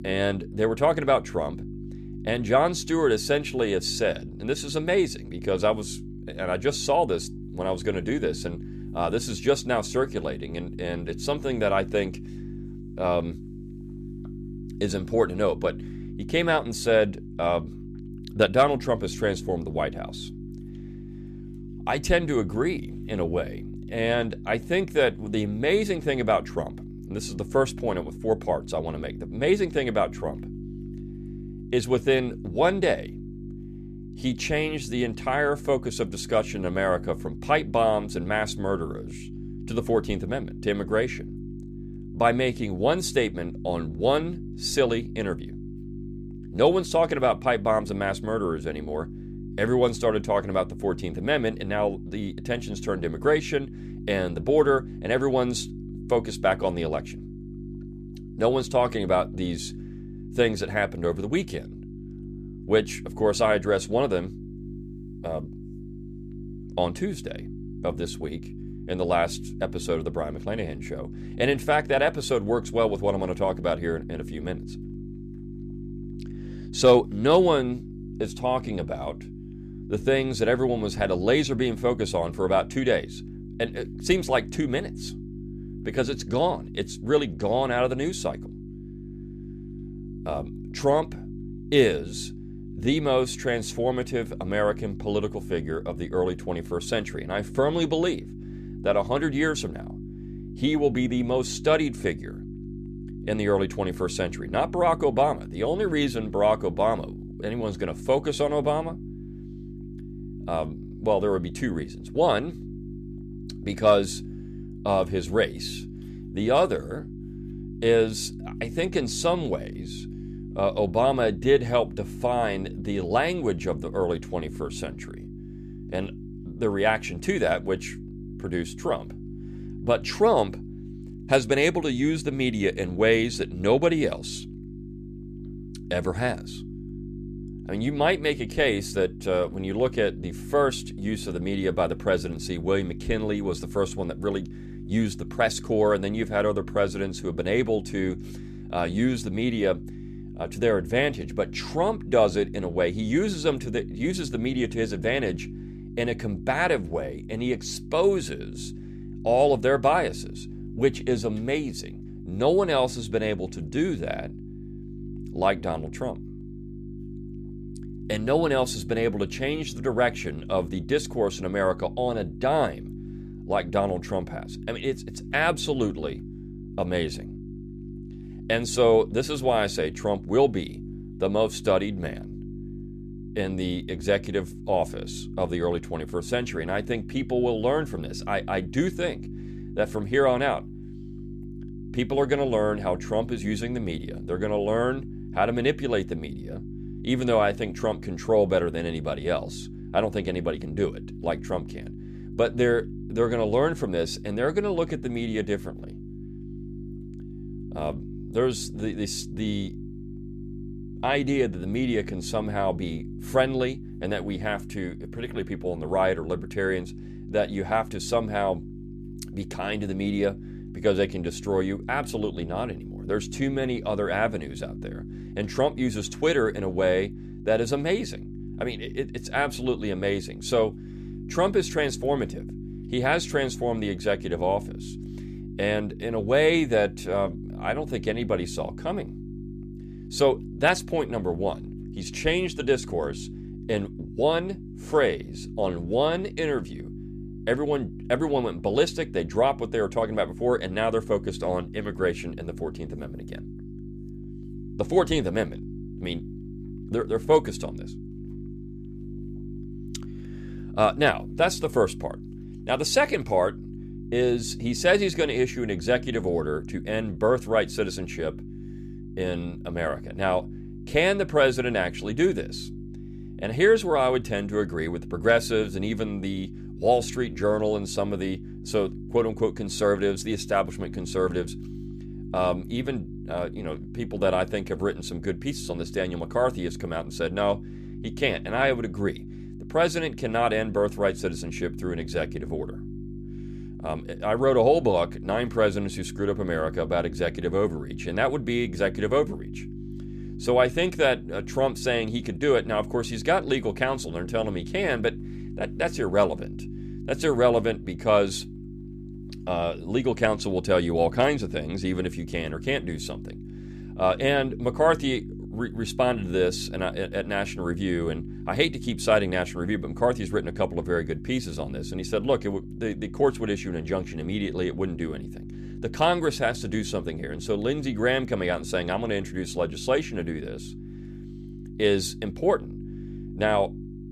and they were talking about Trump, and John Stewart essentially has said, and this is amazing because I was, and I just saw this when I was going to do this, and uh, this is just now circulating, and and it's something that I think um, is important to note. But he came out and said uh, that Donald Trump has transformed the White House. I tend to agree in a way, and I think that the amazing thing about Trump. And this is the first point with four parts I want to make. The amazing thing about Trump is within one day, he changed the entire focus of discussion in America from pipe bombs and mass murderers to the 14th Amendment, to immigration, by making one statement on one silly interview. No one's talking about pipe bombs and mass murderers anymore. Everyone started talking about the 14th Amendment, and now the attention's turned to immigration and the border, and everyone's. Focus back on the election. No one's talking about these things that happened over the weekend, which, of course, I addressed one of them uh, on Tuesday of this week in the last episode of the Brian McLanahan Show. And in fact, that episode works well with what I'm going to talk about here in, in a few minutes. So no one is talking about the things that everyone was had a laser beam focus on for about two days, and it seems like two minutes because it's gone it's really gone out of the news cycle um, trump is the most transformative american political figure of the early 21st century and i firmly believe that a hundred years from now he will be the most studied figure in the early 21st century not barack obama the only reason barack obama anyone's going to focus on obama um, well there would be two reasons one because of his race. The other is, I think, in some ways, uh, Obama did help define the language of the early 21st century and the reaction to that, which produced Trump. But Trump has been able to use the media in ways that nobody else ever has. I mean, you might make a case that uh, when you look at the first use of the media by the presidency, William McKinley was the first one that really. Use the press corps, and then you've had other presidents who have been able to uh, use the media uh, to their advantage. But Trump does it in a way he uses them to the, uses the media to his advantage in a combative way, and he exposes all of their biases, which is amazing. No one else has been able to do that like Donald Trump, and no one else has been able to change the direction of the discourse in America on a dime. Like Donald Trump has. I mean it's it's absolutely amazing. And so this is why I say Trump will be the most studied man in the executive office of the early 21st century. And I think people will learn from this. I, I do think that from here on out, people are gonna learn how Trump is using the media. They're gonna learn how to manipulate the media, even though I think Trump control better than anybody else. I don't think anybody can do it like Trump can. But they're they're going to learn from this and they're going to look at the media differently. Uh, there's the, this, the idea that the media can somehow be friendly and that we have to, particularly people on the right or libertarians, that you have to somehow be kind to the media because they can destroy you. Absolutely not anymore. There's too many other avenues out there. And Trump uses Twitter in a way that is amazing. I mean, it, it's absolutely amazing. So Trump is transformative. He has transformed the executive office and in a way that um, I don't think anybody saw coming. So that's point number one. He's changed the discourse in one phrase, on one interview. Everyone everyone went ballistic. They dropped what they were talking about before, and now they're focused on immigration and the 14th Amendment again. The 14th Amendment. I mean, they're, they're focused on this. Uh, now, that's the first part now, the second part is he says he's going to issue an executive order to end birthright citizenship in america. now, can the president actually do this? and here's where i would tend to agree with the progressives and even the wall street journal and some of the, so quote-unquote conservatives, the establishment conservatives, um, even, uh, you know, people that i think have written some good pieces on this, daniel mccarthy has come out and said, no, he can't, and i would agree. The president cannot end birthright citizenship through an executive order. Um, I wrote a whole book, Nine Presidents Who Screwed Up America, about executive overreach, and that would be executive overreach. So I think that uh, Trump saying he could do it now—of course, he's got legal counsel and telling him he can—but that, that's irrelevant. That's irrelevant because uh, legal counsel will tell you all kinds of things, even if you can or can't do something. Uh, and McCarthy. Re- responded to this and I, at National Review. And I hate to keep citing National Review, but McCarthy's written a couple of very good pieces on this. And he said, look, it w- the, the courts would issue an injunction immediately. It wouldn't do anything. The Congress has to do something here. And so Lindsey Graham coming out and saying, I'm going to introduce legislation to do this is important. Now,